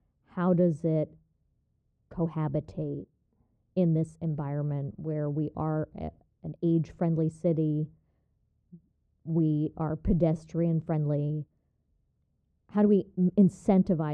how does it cohabitate in this environment where we are an age friendly city. We are pedestrian friendly. How do we